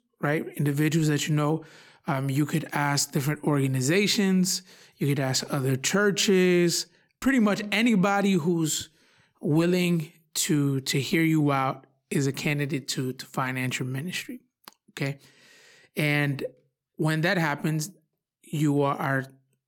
right individuals that you know um, you could ask different organizations you could ask other churches pretty much anybody who's willing to to hear you out is a candidate to to financial ministry okay and when that happens, you are